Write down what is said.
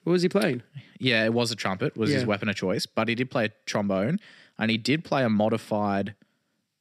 What was he playing? Yeah, it was a trumpet, was yeah. his weapon of choice, but he did play a trombone and he did play a modified